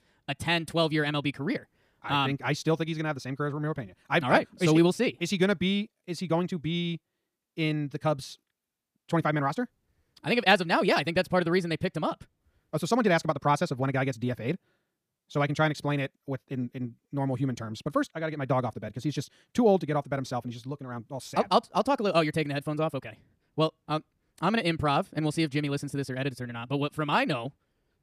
a 10-12 year MLB career. I um, think I still think he's going to have the same career as Ramiro Pena. I, all right. I, so he, we will see. Is he going to be is he going to be in the Cubs 25-man roster? I think if, as of now, yeah, I think that's part of the reason they picked him up. Oh, so someone did ask about the process of when a guy gets DFA'd. So I can try and explain it with in in normal human terms. But first, I got to get my dog off the bed because he's just too old to get off the bed himself, and he's just looking around all sad. I'll, I'll, I'll talk a little. Oh, you're taking the headphones off. Okay. Well, I'll, I'm gonna improv, and we'll see if Jimmy listens to this or edits it or not. But what from I know